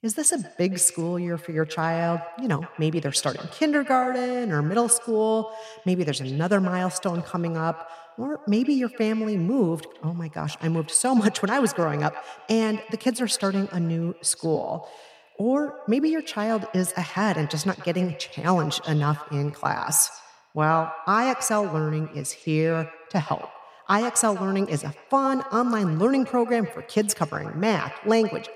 Is this a big school year for your child? You know, maybe they're starting kindergarten or middle school. Maybe there's another milestone coming up, or maybe your family moved. Oh my gosh, I moved so much when I was growing up, and the kids are starting a new school. Or maybe your child is ahead and just not getting challenged enough in class. Well, IXL Learning is here to help. IXL Learning is a fun online learning program for kids covering math, language,